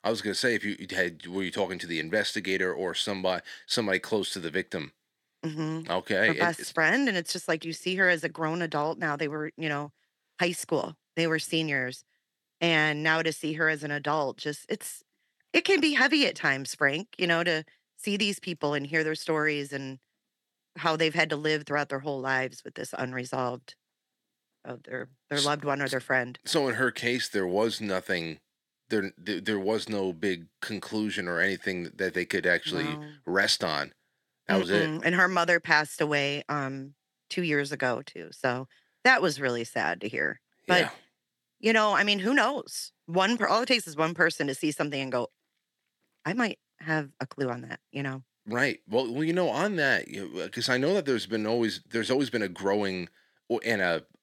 I was gonna say if you had were you talking to the investigator or somebody somebody close to the victim mm-hmm. okay her it, best friend and it's just like you see her as a grown adult now they were you know high school they were seniors and now to see her as an adult just it's it can be heavy at times, Frank you know to see these people and hear their stories and how they've had to live throughout their whole lives with this unresolved of their, their loved one or their friend so in her case there was nothing there There was no big conclusion or anything that they could actually no. rest on that Mm-mm. was it and her mother passed away um, two years ago too so that was really sad to hear but yeah. you know i mean who knows one all it takes is one person to see something and go i might have a clue on that you know right well, well you know on that because you know, i know that there's been always there's always been a growing and a,